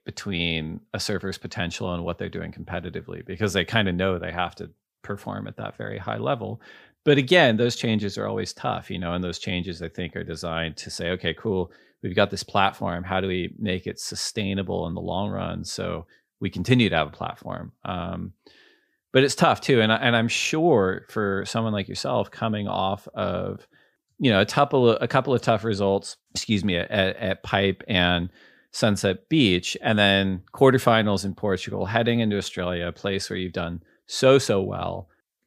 between a server's potential and what they're doing competitively, because they kind of know they have to perform at that very high level. But again, those changes are always tough, you know. And those changes I think are designed to say, okay, cool, we've got this platform. How do we make it sustainable in the long run? So we continue to have a platform. Um but it's tough too, and, I, and I'm sure for someone like yourself coming off of, you know, a couple a couple of tough results. Excuse me, at, at Pipe and Sunset Beach, and then quarterfinals in Portugal. Heading into Australia, a place where you've done so so well,